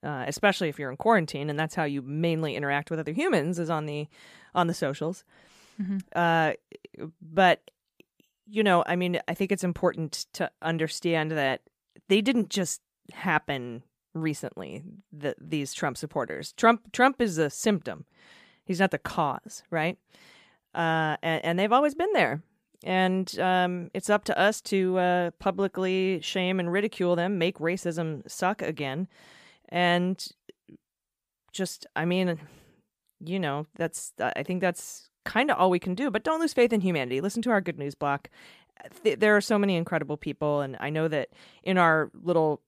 Uh, especially if you're in quarantine and that's how you mainly interact with other humans is on the on the socials. Mm-hmm. Uh, but, you know, I mean, I think it's important to understand that they didn't just happen recently, the, these Trump supporters. Trump Trump is a symptom, he's not the cause, right? Uh, and, and they've always been there. And um, it's up to us to uh, publicly shame and ridicule them, make racism suck again. And just, I mean, you know, that's I think that's kind of all we can do. But don't lose faith in humanity. Listen to our good news block. Th- there are so many incredible people, and I know that in our little